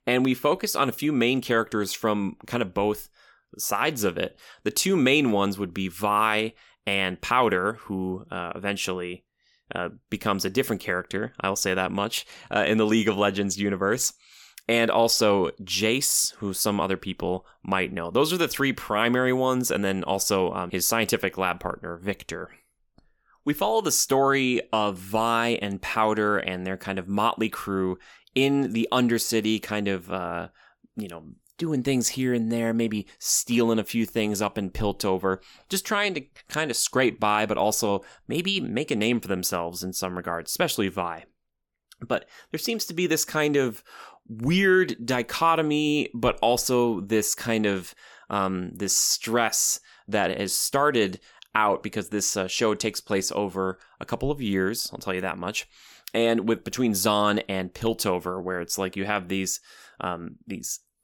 And we focus on a few main characters from kind of both sides of it. The two main ones would be Vi and Powder, who uh, eventually uh, becomes a different character. I'll say that much uh, in the League of Legends universe. And also Jace, who some other people might know. Those are the three primary ones, and then also um, his scientific lab partner, Victor. We follow the story of Vi and Powder and their kind of motley crew in the Undercity, kind of, uh, you know, doing things here and there, maybe stealing a few things up in Pilt Over, just trying to kind of scrape by, but also maybe make a name for themselves in some regards, especially Vi. But there seems to be this kind of weird dichotomy, but also this kind of um, this stress that has started out because this uh, show takes place over a couple of years. I'll tell you that much, and with between Zon and Piltover, where it's like you have these um, these